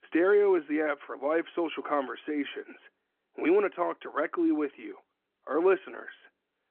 Stereo is the app for live social conversations. And we want to talk directly with you, our listeners.